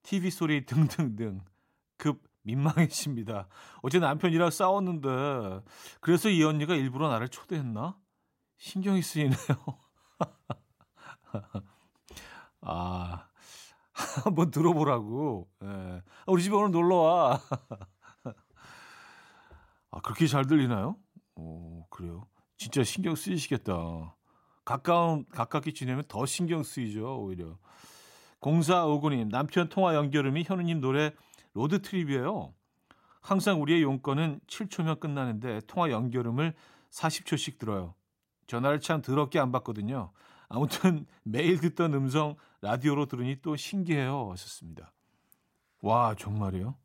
TV 소리 등등등 급 민망해집니다. 어제 남편이랑 싸웠는데 그래서 이 언니가 일부러 나를 초대했나? 신경이 쓰이네요. 아, 한번 들어보라고. 네. 우리 집에 오늘 놀러 와. 아 그렇게 잘 들리나요? 오, 그래요? 진짜 신경 쓰이시겠다. 가까운 가깝게 지내면 더 신경 쓰이죠 오히려. 공사 오군님 남편 통화 연결음이 현우님 노래 로드 트립이에요. 항상 우리의 용건은 7초면 끝나는데 통화 연결음을 40초씩 들어요. 전화를 참더럽게안 받거든요. 아무튼 매일 듣던 음성 라디오로 들으니 또 신기해요 습니다와 정말이요